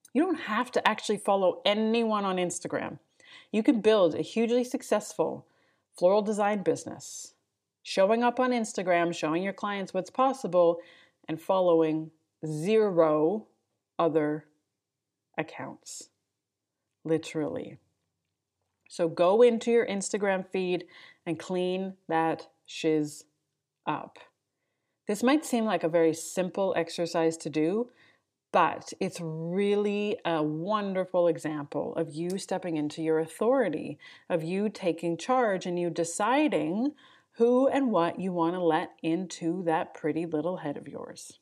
you don't have to actually follow anyone on Instagram. You can build a hugely successful floral design business showing up on Instagram, showing your clients what's possible, and following zero other accounts. Literally. So go into your Instagram feed and clean that shiz up. This might seem like a very simple exercise to do, but it's really a wonderful example of you stepping into your authority, of you taking charge, and you deciding who and what you want to let into that pretty little head of yours.